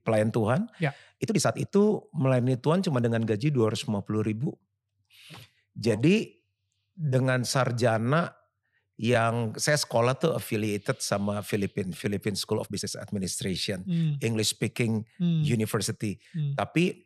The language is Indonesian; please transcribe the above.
pelayan Tuhan. Ya. Itu di saat itu melayani Tuhan cuma dengan gaji 250 ribu. Jadi dengan sarjana yang saya sekolah tuh affiliated sama Philippine, Philippine School of Business Administration mm. English speaking mm. university. Mm. Tapi